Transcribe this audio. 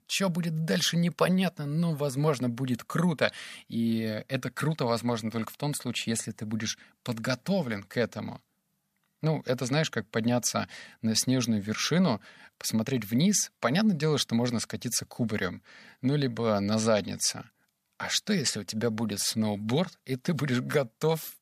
что будет дальше, непонятно, но, возможно, будет круто. И это круто, возможно, только в том случае, если ты будешь подготовлен к этому. Ну, это знаешь, как подняться на снежную вершину, посмотреть вниз. Понятное дело, что можно скатиться кубарем, ну либо на заднице. А что, если у тебя будет сноуборд и ты будешь готов